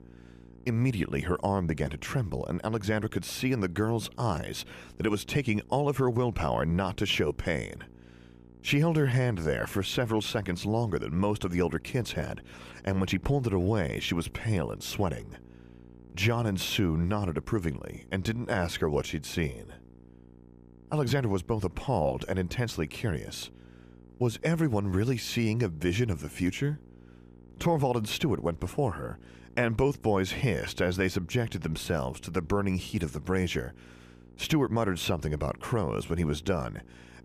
Immediately, her arm began to tremble, and Alexandra could see in the girl's eyes that it was taking all of her willpower not to show pain. She held her hand there for several seconds longer than most of the older kids had, and when she pulled it away, she was pale and sweating. John and Sue nodded approvingly and didn't ask her what she'd seen. Alexandra was both appalled and intensely curious. Was everyone really seeing a vision of the future? Torvald and Stuart went before her, and both boys hissed as they subjected themselves to the burning heat of the brazier. Stuart muttered something about crows when he was done,